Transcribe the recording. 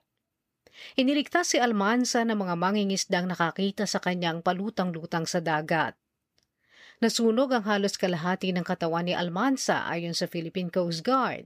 Iniligtas si Almanza ng mga manging nakakita sa kanyang palutang-lutang sa dagat. Nasunog ang halos kalahati ng katawan ni Almansa ayon sa Philippine Coast